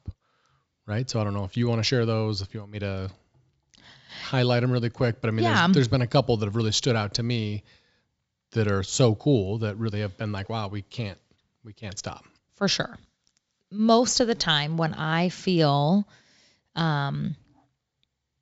Right. So I don't know if you want to share those, if you want me to highlight them really quick. But I mean, yeah. there's, there's been a couple that have really stood out to me that are so cool that really have been like wow we can't we can't stop for sure most of the time when i feel um